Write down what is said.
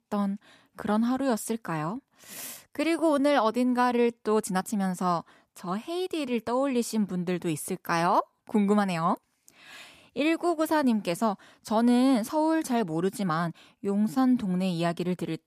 그런 하루였을까요? 그리고 오늘 어딘가를 또 지나치면서 저 헤이디를 떠올리신 분들도 있을까요? 궁금하네요. 1994님께서 저는 서울 잘 모르지만 용산 동네 이야기를 들을